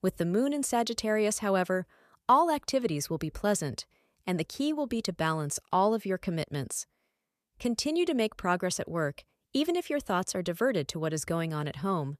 With the moon in Sagittarius, however, all activities will be pleasant, and the key will be to balance all of your commitments. Continue to make progress at work, even if your thoughts are diverted to what is going on at home.